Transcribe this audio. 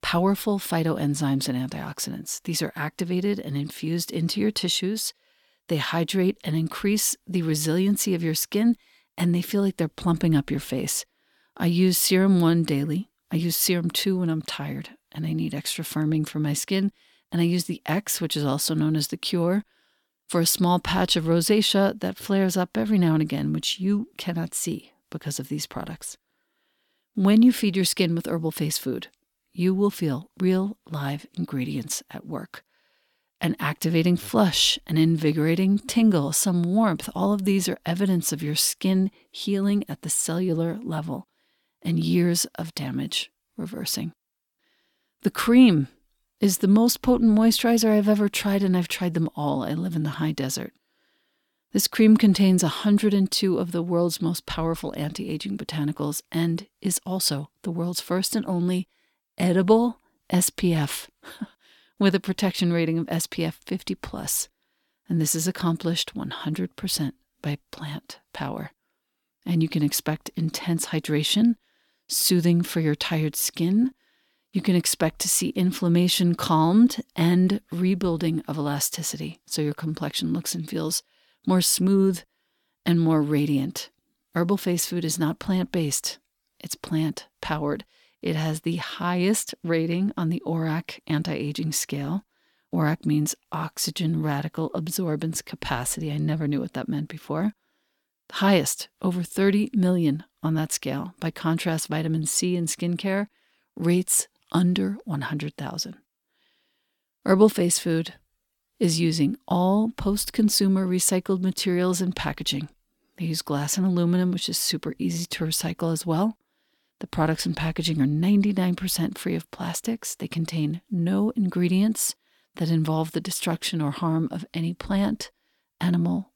powerful phytoenzymes and antioxidants. These are activated and infused into your tissues. They hydrate and increase the resiliency of your skin, and they feel like they're plumping up your face. I use Serum 1 daily. I use Serum 2 when I'm tired and I need extra firming for my skin. And I use the X, which is also known as the Cure, for a small patch of rosacea that flares up every now and again, which you cannot see because of these products. When you feed your skin with herbal face food, you will feel real live ingredients at work. An activating flush, an invigorating tingle, some warmth, all of these are evidence of your skin healing at the cellular level and years of damage reversing. The cream is the most potent moisturizer I've ever tried, and I've tried them all. I live in the high desert. This cream contains 102 of the world's most powerful anti aging botanicals and is also the world's first and only edible SPF with a protection rating of SPF 50. Plus. And this is accomplished 100% by plant power. And you can expect intense hydration, soothing for your tired skin. You can expect to see inflammation calmed and rebuilding of elasticity so your complexion looks and feels. More smooth, and more radiant. Herbal face food is not plant based; it's plant powered. It has the highest rating on the ORAC anti-aging scale. ORAC means oxygen radical absorbance capacity. I never knew what that meant before. Highest over thirty million on that scale. By contrast, vitamin C in skincare rates under one hundred thousand. Herbal face food. Is using all post consumer recycled materials and packaging. They use glass and aluminum, which is super easy to recycle as well. The products and packaging are 99% free of plastics. They contain no ingredients that involve the destruction or harm of any plant, animal,